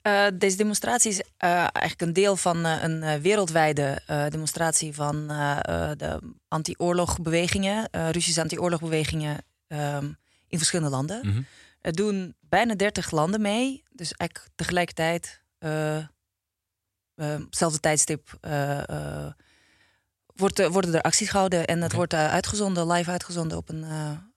deze demonstratie is uh, eigenlijk een deel van uh, een wereldwijde uh, demonstratie van uh, de antioorlogbewegingen. Uh, Russische antioorlogbewegingen um, in verschillende landen. Mm-hmm. Er doen bijna dertig landen mee. Dus eigenlijk tegelijkertijd, op uh, hetzelfde uh, tijdstip, uh, uh, worden, worden er acties gehouden. En het okay. wordt uh, uitgezonden, live uitgezonden op, een,